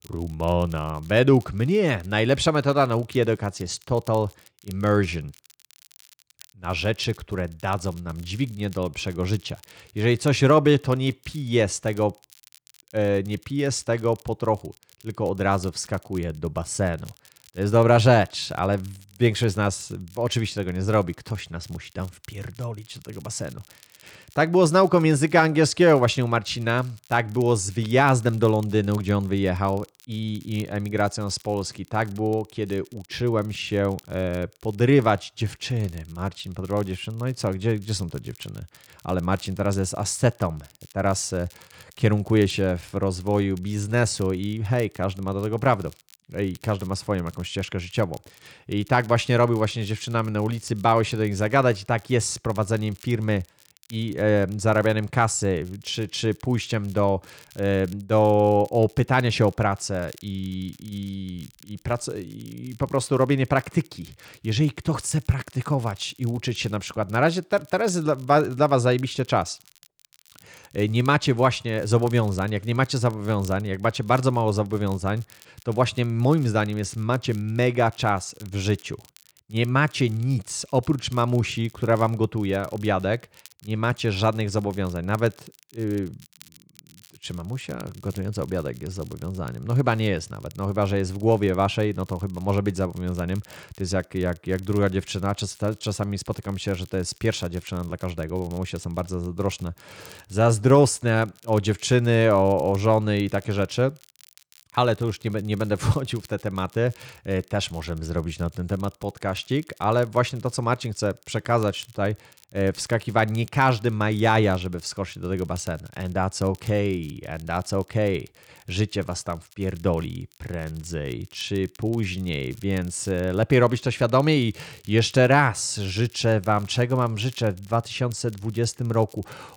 Rumana. Według mnie najlepsza metoda nauki i edukacji jest total immersion na rzeczy, które dadzą nam dźwignię do lepszego życia. Jeżeli coś robię, to nie piję, z tego, e, nie piję z tego po trochu, tylko od razu wskakuję do basenu. To jest dobra rzecz, ale większość z nas oczywiście tego nie zrobi. Ktoś nas musi tam wpierdolić do tego basenu. Tak było z nauką języka angielskiego właśnie u Marcina, tak było z wyjazdem do Londynu, gdzie on wyjechał i emigracją z Polski, tak było kiedy uczyłem się podrywać dziewczyny, Marcin podrywał dziewczyn, no i co, gdzie, gdzie są te dziewczyny, ale Marcin teraz jest asetą. teraz kierunkuje się w rozwoju biznesu i hej, każdy ma do tego prawdę i każdy ma swoją jakąś ścieżkę życiową i tak właśnie robił właśnie z dziewczynami na ulicy, bały się do nich zagadać i tak jest z prowadzeniem firmy, i e, zarabianiem kasy, czy, czy pójściem do, e, do o pytania się o pracę i, i, i pracę i po prostu robienie praktyki. Jeżeli kto chce praktykować i uczyć się na przykład na razie teraz jest dla, dla was zajebiście czas, nie macie właśnie zobowiązań. Jak nie macie zobowiązań, jak macie bardzo mało zobowiązań, to właśnie moim zdaniem jest, macie mega czas w życiu. Nie macie nic oprócz mamusi, która wam gotuje obiadek nie macie żadnych zobowiązań, nawet yy, czy mamusia gotująca obiadek jest zobowiązaniem? No chyba nie jest nawet, no chyba, że jest w głowie waszej, no to chyba może być zobowiązaniem, to jest jak, jak, jak druga dziewczyna, czasami spotykam się, że to jest pierwsza dziewczyna dla każdego, bo mamusia są bardzo zazdrosne o dziewczyny, o, o żony i takie rzeczy, ale to już nie, nie będę wchodził w te tematy, też możemy zrobić na ten temat podkaścik, ale właśnie to, co Marcin chce przekazać tutaj, Wskakiwań. Nie każdy ma jaja, żeby wskoczyć do tego basenu. And that's okay, and that's okay. Życie was tam wpierdoli, prędzej czy później, więc lepiej robić to świadomie. I jeszcze raz życzę Wam, czego mam życzę w 2020 roku,